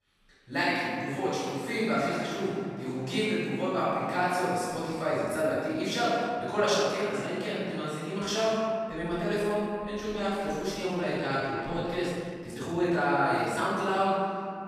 לייקים, תגובות, שיתופים, והכי חשוב, דירוגים ותגובות באפליקציות, בספוטיפיי, זה קצת בעייתי, אי אפשר. בכל השאר כן, אז גם אם כן, אתם מאזינים עכשיו, אתם עם הטלפון, אין שום בעיה, תלכו שנייה אולי את האפל פודקאסט, תפתחו את הסאונד קלאוד,